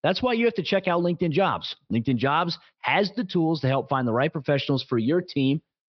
that's why you have to check out linkedin jobs linkedin jobs has the tools to help find the right professionals for your team